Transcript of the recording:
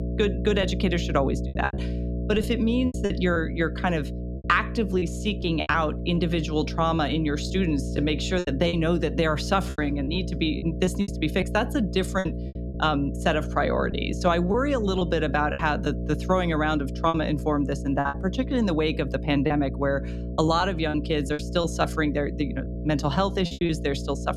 good good educators should always do that but if it means that you're you're kind of actively seeking out individual trauma in your students to make sure that they know that they are suffering and need to be this needs to be fixed that's a different um, set of priorities so i worry a little bit about how the, the throwing around of trauma informed this and that particularly in the wake of the pandemic where a lot of young kids are still suffering their the, you know mental health issues they're still